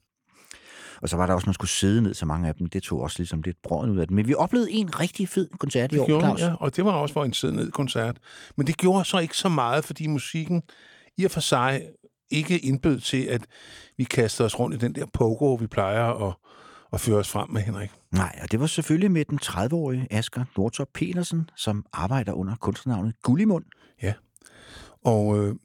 Og så var der også, at man skulle sidde ned, så mange af dem. Det tog også ligesom lidt brøden ud af det. Men vi oplevede en rigtig fed koncert vi i år, gjorde, Claus. Ja, og det var også for en sidde koncert. Men det gjorde så ikke så meget, fordi musikken i og for sig ikke indbød til, at vi kastede os rundt i den der pogo, vi plejer og og føre os frem med Henrik. Nej, og det var selvfølgelig med den 30-årige asker, Nordtorp Petersen, som arbejder under kunstnavnet Gullimund. Ja. Og